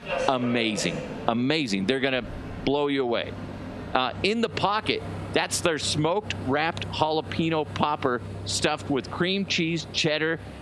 Amazing. Amazing. They're gonna blow you away. Uh, in the pocket, that's their smoked wrapped jalapeno popper stuffed with cream cheese, cheddar.